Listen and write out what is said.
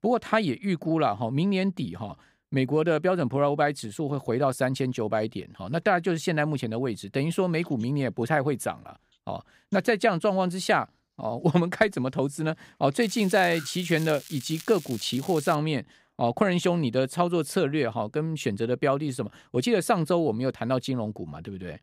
不过他也预估了哈、哦，明年底哈、哦，美国的标准普拉500指数会回到三千九百点哈、哦。那大概就是现在目前的位置，等于说美股明年也不太会涨了哦。那在这样的状况之下哦，我们该怎么投资呢？哦，最近在期权的以及个股期货上面。哦，坤仁兄，你的操作策略哈、哦，跟选择的标的是什么？我记得上周我们有谈到金融股嘛，对不对